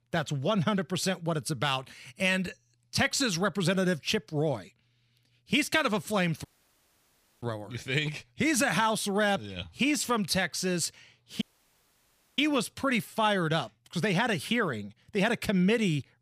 That's 100% what it's about. And Texas Representative Chip Roy, he's kind of a flamethrower. You think? He's a House rep. Yeah. He's from Texas. He was pretty fired up because they had a hearing, they had a committee